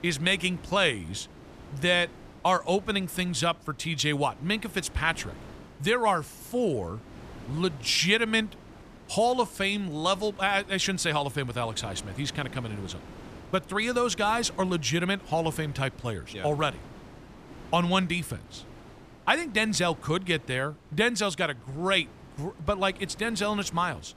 is making plays that are opening things up for T.J. Watt. Minka Fitzpatrick. There are four. Legitimate Hall of Fame level. I shouldn't say Hall of Fame with Alex Highsmith. He's kind of coming into his own. But three of those guys are legitimate Hall of Fame type players yeah. already on one defense. I think Denzel could get there. Denzel's got a great, but like it's Denzel and it's Miles.